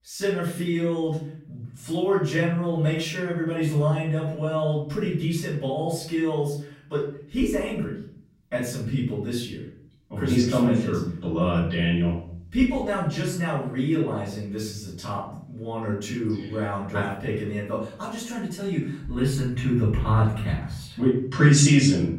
center field floor general. Make sure everybody's lined up well. Pretty decent ball skills, but he's angry at some people this year. Oh, he's Smith coming is. for blood, Daniel. People now just now realizing this is a top one or two round draft I, pick in the NFL. I'm just trying to tell you, listen to the podcast preseason.